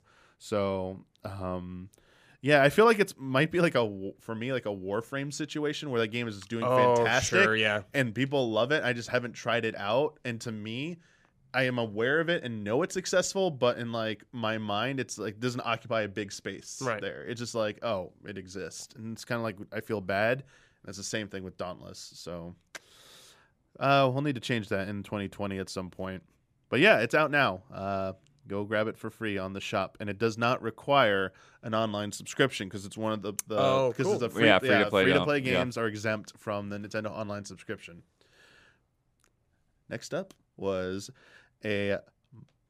So, um, yeah, I feel like it's might be like a for me, like a Warframe situation where the game is doing oh, fantastic, sure, yeah, and people love it. I just haven't tried it out, and to me. I am aware of it and know it's successful, but in like my mind it's like doesn't occupy a big space right. there. It's just like, oh, it exists. And it's kinda like I feel bad. That's the same thing with Dauntless. So uh, we'll need to change that in 2020 at some point. But yeah, it's out now. Uh, go grab it for free on the shop. And it does not require an online subscription because it's one of the free to play games are exempt from the Nintendo online subscription. Next up was a